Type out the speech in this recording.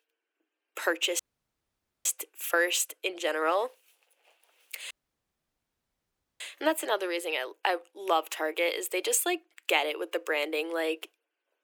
purchased first in general. And that's another reason I, I love Target is they just like get it with the branding like